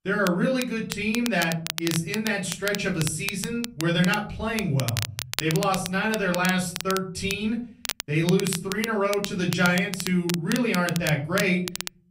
They're a really good team that is in that stretch of a season where they're not playing well. They've lost 9 of their last 13. They lose 3 in a row to the Giants who really aren't that great